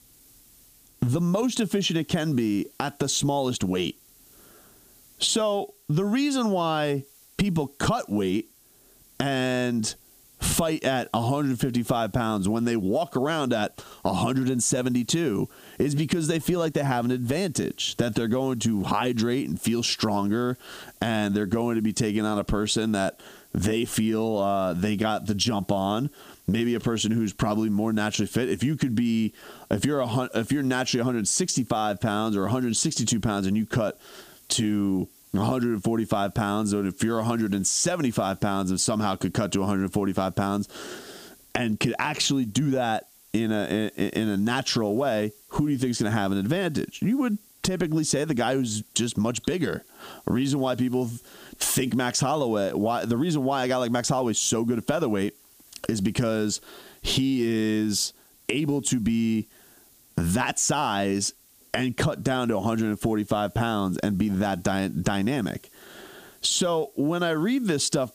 the most efficient it can be at the smallest weight. So the reason why people cut weight and fight at 155 pounds when they walk around at, 172 is because they feel like they have an advantage that they're going to hydrate and feel stronger, and they're going to be taking on a person that they feel uh, they got the jump on. Maybe a person who's probably more naturally fit. If you could be, if you're a hundred, if you're naturally 165 pounds or 162 pounds, and you cut to 145 pounds, and if you're 175 pounds and somehow could cut to 145 pounds and could actually do that. In a, in, in a natural way, who do you think is going to have an advantage? You would typically say the guy who's just much bigger. The reason why people think Max Holloway, why the reason why a guy like Max Holloway is so good at featherweight is because he is able to be that size and cut down to 145 pounds and be that dy- dynamic. So when I read this stuff